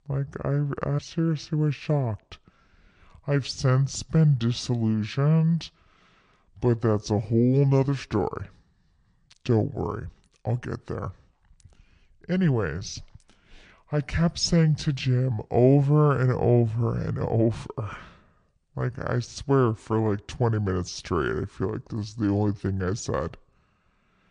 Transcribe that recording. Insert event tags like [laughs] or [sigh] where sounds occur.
Like I, I seriously was shocked. I've since been disillusioned, but that's a whole nother story. Don't worry, I'll get there. Anyways, I kept saying to Jim over and over and over. [laughs] Like, I swear for like 20 minutes straight, I feel like this is the only thing I said